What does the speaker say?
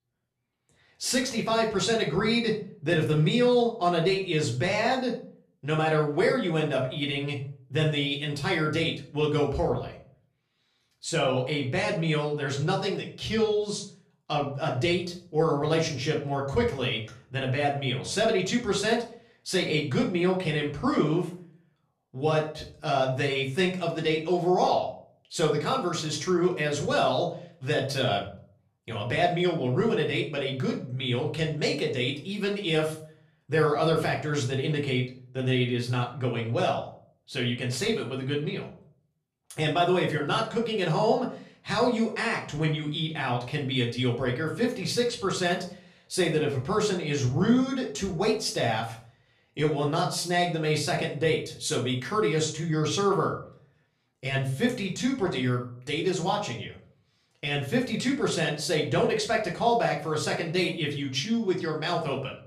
65% agreed that if the meal on a date is bad, no matter where you end up eating, then the entire date will go poorly. So, a bad meal, there's nothing that kills a, a date or a relationship more quickly than a bad meal. 72% say a good meal can improve. What uh, they think of the date overall. So the converse is true as well that uh, you know, a bad meal will ruin a date, but a good meal can make a date, even if there are other factors that indicate that the date is not going well. So you can save it with a good meal. And by the way, if you're not cooking at home, how you act when you eat out can be a deal breaker. Fifty-six percent say that if a person is rude to waitstaff, staff, It will not snag them a second date. So be courteous to your server. And 52% your date is watching you. And 52% say don't expect a callback for a second date if you chew with your mouth open.